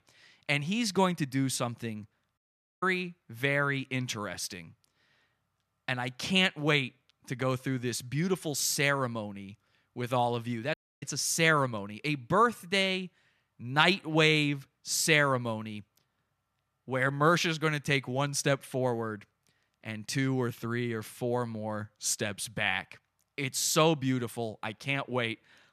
and he's going to do something very very interesting and i can't wait to go through this beautiful ceremony with all of you that's it's a ceremony a birthday night wave ceremony where mercha is going to take one step forward and two or three or four more steps back it's so beautiful. I can't wait.